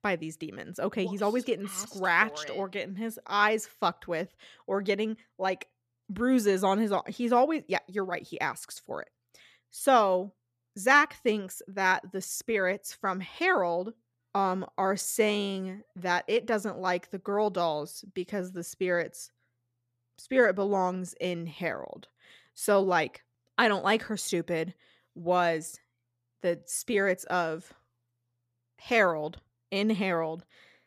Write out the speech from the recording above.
by these demons okay well, he's, he's always getting scratched or getting his eyes fucked with or getting like bruises on his o- he's always yeah you're right he asks for it so zach thinks that the spirits from harold um, are saying that it doesn't like the girl dolls because the spirits, spirit belongs in Harold. So, like, I don't like her, stupid. Was the spirits of Harold in Harold